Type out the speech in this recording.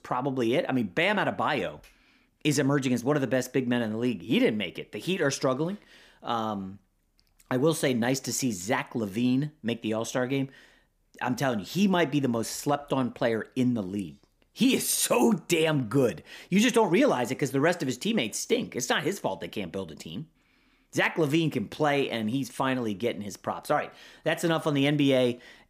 probably it. I mean, bam out of bio. Is emerging as one of the best big men in the league. He didn't make it. The Heat are struggling. Um, I will say, nice to see Zach Levine make the All Star game. I'm telling you, he might be the most slept on player in the league. He is so damn good. You just don't realize it because the rest of his teammates stink. It's not his fault they can't build a team. Zach Levine can play and he's finally getting his props. All right, that's enough on the NBA